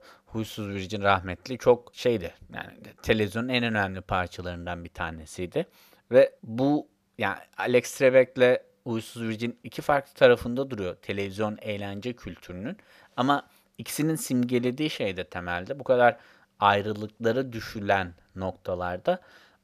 Huysuz Virjin Rahmetli çok şeydi. Yani televizyonun en önemli parçalarından bir tanesiydi ve bu yani Alex ile Huysuz Virjin iki farklı tarafında duruyor televizyon eğlence kültürünün. Ama ikisinin simgelediği şey de temelde bu kadar ayrılıkları düşülen noktalarda